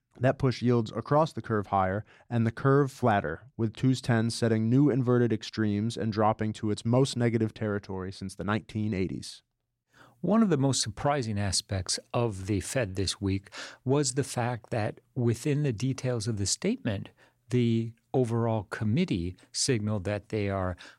That push yields across the curve higher and the curve flatter, with 2's 10 setting new inverted extremes and dropping to its most negative territory since the 1980s. One of the most surprising aspects of the Fed this week was the fact that within the details of the statement, the overall committee signaled that they are